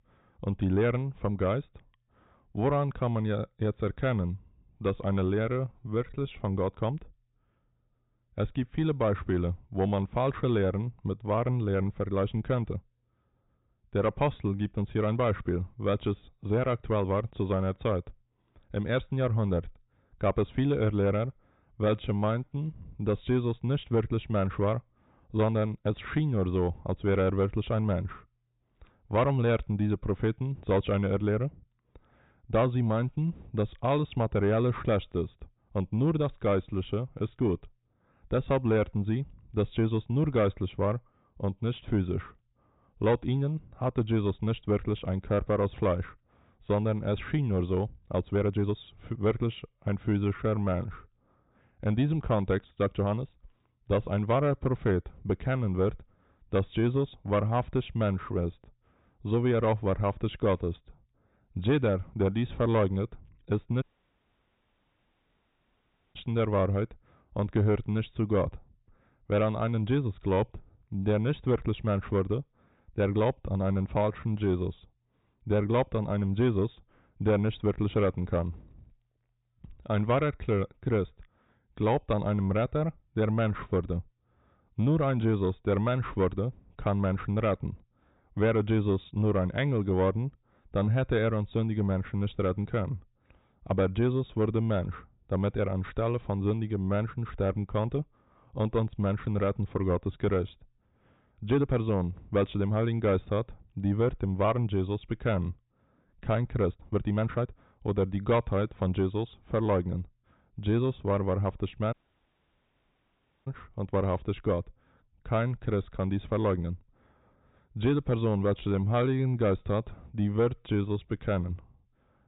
Und die Lehren vom Geist? Woran kann man jetzt erkennen, dass eine Lehre wirklich von Gott kommt? Es gibt viele Beispiele, wo man falsche Lehren mit wahren Lehren vergleichen könnte. Der Apostel gibt uns hier ein Beispiel, welches sehr aktuell war zu seiner Zeit. Im ersten Jahrhundert gab es viele Erlehrer, welche meinten, dass Jesus nicht wirklich Mensch war, sondern es schien nur so, als wäre er wirklich ein Mensch. Warum lehrten diese Propheten solch eine Erlehre? Da sie meinten, dass alles Materielle schlecht ist und nur das Geistliche ist gut. Deshalb lehrten sie, dass Jesus nur geistlich war und nicht physisch. Laut ihnen hatte Jesus nicht wirklich ein Körper aus Fleisch, sondern es schien nur so, als wäre Jesus wirklich ein physischer Mensch. In diesem Kontext sagt Johannes, dass ein wahrer Prophet bekennen wird, dass Jesus wahrhaftig Mensch ist. So, wie er auch wahrhaftig Gott ist. Jeder, der dies verleugnet, ist nicht in der Wahrheit und gehört nicht zu Gott. Wer an einen Jesus glaubt, der nicht wirklich Mensch wurde, der glaubt an einen falschen Jesus. Der glaubt an einen Jesus, der nicht wirklich retten kann. Ein wahrer Christ glaubt an einen Retter, der Mensch wurde. Nur ein Jesus, der Mensch wurde, kann Menschen retten. Wäre Jesus nur ein Engel geworden, dann hätte er uns sündige Menschen nicht retten können. Aber Jesus wurde Mensch, damit er anstelle von sündigen Menschen sterben konnte und uns Menschen retten vor Gottes Gericht. Jede Person, welche den Heiligen Geist hat, die wird dem wahren Jesus bekennen. Kein Christ wird die Menschheit oder die Gottheit von Jesus verleugnen. Jesus war wahrhaftig Mensch und wahrhaftig Gott. Kein Christ kann dies verleugnen. Jede Person, welche den Heiligen Geist hat, die wird Jesus bekennen.